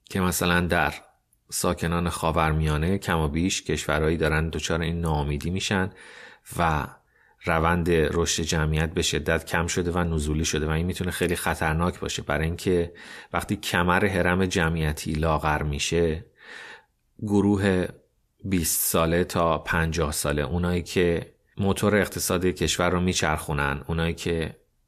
که مثلا در ساکنان خاورمیانه کم و بیش کشورهایی دارن دچار این ناامیدی میشن و روند رشد جمعیت به شدت کم شده و نزولی شده و این میتونه خیلی خطرناک باشه برای اینکه وقتی کمر حرم جمعیتی لاغر میشه گروه 20 ساله تا 50 ساله اونایی که موتور اقتصاد کشور رو میچرخونن اونایی